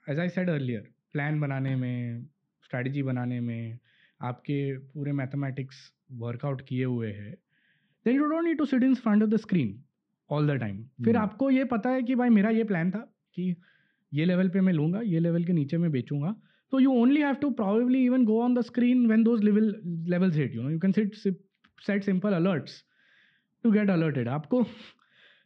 as I said earlier plan बनाने में strategy बनाने में आपके पूरे मैथमेटिक्स वर्कआउट किए हुए हैं then you don't need to sit in front of the screen all the time फिर आपको ये पता है कि भाई मेरा ये प्लान था कि ये लेवल पे मैं लूंगा ये लेवल के नीचे मैं बेचूंगा तो you only have to probably even go on the screen when दोन से आपको